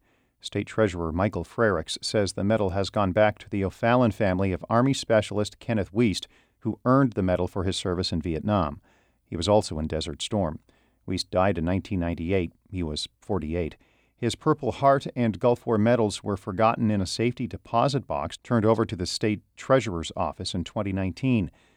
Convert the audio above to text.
State Treasurer Michael Frericks says the medal has gone back to the O'Fallon family of Army Specialist Kenneth Weist. Who earned the medal for his service in Vietnam? He was also in Desert Storm. Weiss died in 1998. He was 48. His Purple Heart and Gulf War medals were forgotten in a safety deposit box turned over to the state treasurer's office in 2019.